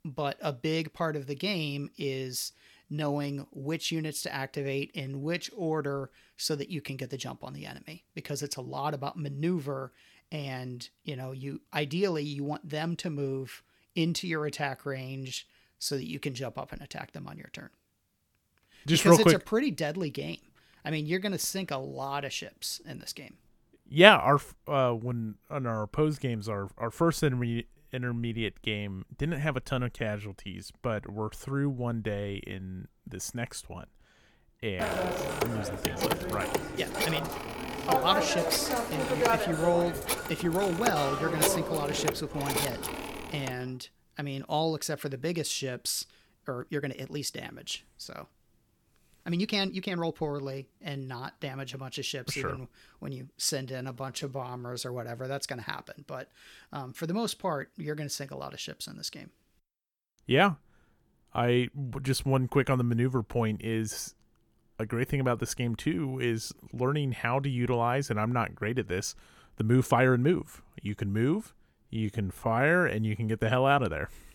but a big part of the game is knowing which units to activate in which order so that you can get the jump on the enemy because it's a lot about maneuver and you know you ideally you want them to move into your attack range, so that you can jump up and attack them on your turn. Just because real quick, it's a pretty deadly game. I mean, you're going to sink a lot of ships in this game. Yeah, our uh, when on our opposed games, our, our first interme- intermediate game didn't have a ton of casualties, but we're through one day in this next one, and I'm losing things left and right. Yeah, I mean, a lot of ships. If you, if you roll, if you roll well, you're going to sink a lot of ships with one hit. And I mean, all except for the biggest ships, or you're going to at least damage. So, I mean, you can you can roll poorly and not damage a bunch of ships, sure. even when you send in a bunch of bombers or whatever. That's going to happen. But um, for the most part, you're going to sink a lot of ships in this game. Yeah, I just one quick on the maneuver point is a great thing about this game too is learning how to utilize. And I'm not great at this. The move, fire, and move. You can move. You can fire and you can get the hell out of there.